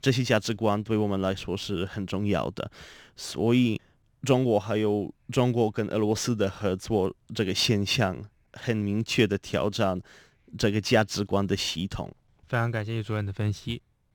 这些价值观对我们来说是很重要的。所以，中国还有中国跟俄罗斯的合作这个现象，很明确的挑战这个价值观的系统。非常感谢主任的分析